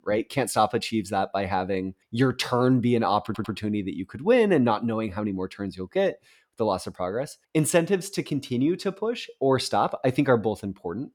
right? Can't stop achieves that by having your turn be an opportunity that you could win and not knowing how many more turns you'll get the loss of progress incentives to continue to push or stop i think are both important